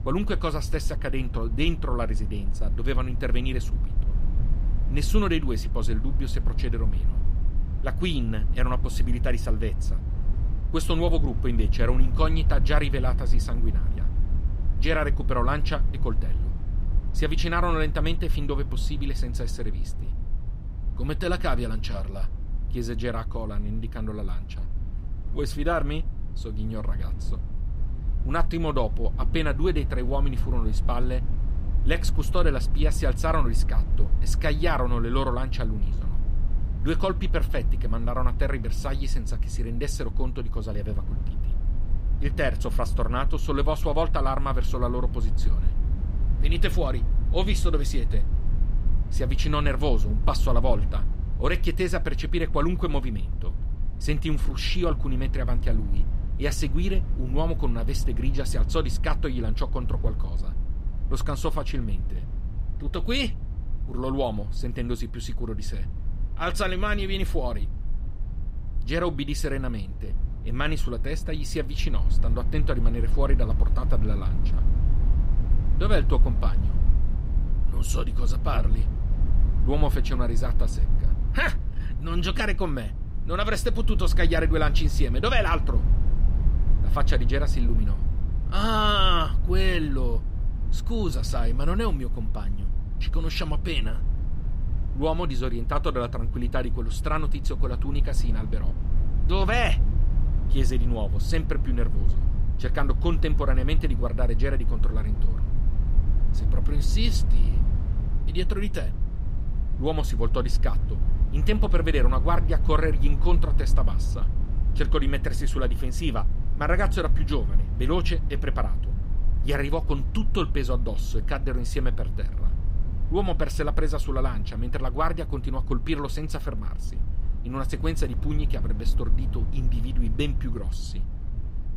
Qualunque cosa stesse accadendo dentro la residenza dovevano intervenire subito. Nessuno dei due si pose il dubbio se procedere o meno. La Queen era una possibilità di salvezza. Questo nuovo gruppo invece era un'incognita già rivelatasi sanguinaria. Gera recuperò lancia e coltello. Si avvicinarono lentamente fin dove possibile senza essere visti. Come te la cavi a lanciarla? chiese Gera a Colan, indicando la lancia. Vuoi sfidarmi? sogghignò il ragazzo. Un attimo dopo, appena due dei tre uomini furono le spalle, l'ex-custode e la spia si alzarono di scatto e scagliarono le loro lance all'unisono. Due colpi perfetti che mandarono a terra i bersagli senza che si rendessero conto di cosa li aveva colpiti. Il terzo, frastornato, sollevò a sua volta l'arma verso la loro posizione. Venite fuori! Ho visto dove siete! Si avvicinò nervoso, un passo alla volta, orecchie tese a percepire qualunque movimento. Sentì un fruscio alcuni metri avanti a lui e, a seguire, un uomo con una veste grigia si alzò di scatto e gli lanciò contro qualcosa. Lo scansò facilmente. «Tutto qui?» urlò l'uomo, sentendosi più sicuro di sé. «Alza le mani e vieni fuori!» Gera ubbidì serenamente e, mani sulla testa, gli si avvicinò, stando attento a rimanere fuori dalla portata della lancia. «Dov'è il tuo compagno?» «Non so di cosa parli.» L'uomo fece una risata secca. «Ah! Non giocare con me!» Non avreste potuto scagliare due lanci insieme. Dov'è l'altro? La faccia di Gera si illuminò. Ah, quello scusa, sai, ma non è un mio compagno. Ci conosciamo appena. L'uomo, disorientato dalla tranquillità di quello strano tizio con la tunica, si inalberò. Dov'è? chiese di nuovo sempre più nervoso, cercando contemporaneamente di guardare Gera e di controllare intorno. Se proprio insisti. È dietro di te? L'uomo si voltò di scatto. In tempo per vedere una guardia corrergli incontro a testa bassa. Cercò di mettersi sulla difensiva, ma il ragazzo era più giovane, veloce e preparato. Gli arrivò con tutto il peso addosso e caddero insieme per terra. L'uomo perse la presa sulla lancia, mentre la guardia continuò a colpirlo senza fermarsi, in una sequenza di pugni che avrebbe stordito individui ben più grossi.